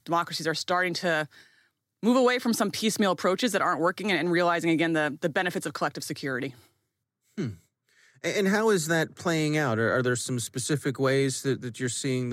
democracies are starting to move away from some piecemeal approaches that aren't working and realizing again the, the benefits of collective security hmm. and how is that playing out are, are there some specific ways that, that you're seeing